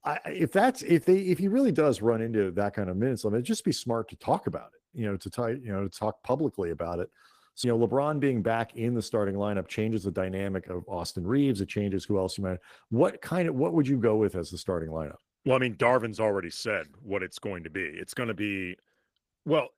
I, if that's if they if he really does run into that kind of minutes limit, just be smart to talk about it, you know to talk you know to talk publicly about it. So you know LeBron being back in the starting lineup changes the dynamic of Austin Reeves. It changes who else you might. What kind of what would you go with as the starting lineup? Well, I mean, Darvin's already said what it's going to be. It's going to be well.